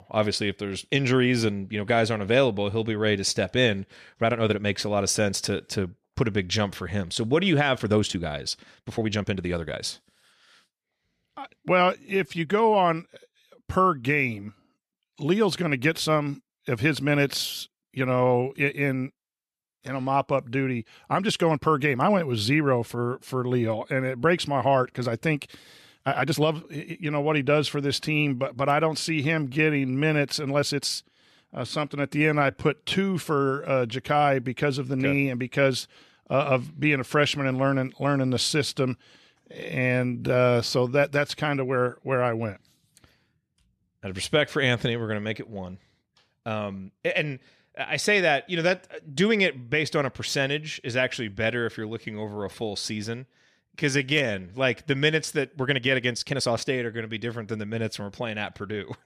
obviously if there's injuries and you know guys aren't available he'll be ready to step in but i don't know that it makes a lot of sense to to put a big jump for him so what do you have for those two guys before we jump into the other guys well if you go on per game leal's going to get some of his minutes you know in in a mop up duty i'm just going per game i went with zero for for leal and it breaks my heart cuz i think I just love, you know, what he does for this team, but, but I don't see him getting minutes unless it's uh, something at the end. I put two for uh, Jakai because of the Good. knee and because uh, of being a freshman and learning learning the system, and uh, so that, that's kind of where, where I went. Out of respect for Anthony, we're going to make it one. Um, and I say that you know that doing it based on a percentage is actually better if you're looking over a full season. Because again, like the minutes that we're going to get against Kennesaw State are going to be different than the minutes when we're playing at Purdue,